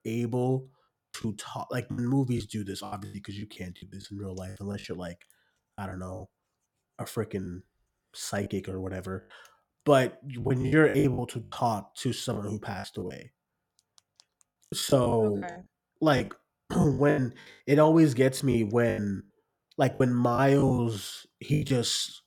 able to talk. Like when movies do this, obviously, because you can't do this in real life unless you're like, I don't know, a freaking psychic or whatever. But when you're able to talk to someone who passed away. So, okay. like, When it always gets me when like when Miles he just